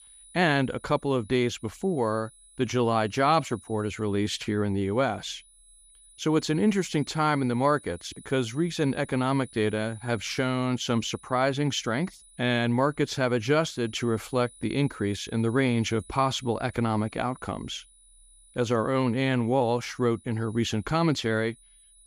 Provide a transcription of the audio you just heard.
and a couple of days before the July jobs report is released here in the U.S. So it's an interesting time in the markets because recent economic data have shown some surprising strength, and markets have adjusted to reflect the increase in the range of possible economic outcomes. As our own Ann Walsh wrote in her recent commentary,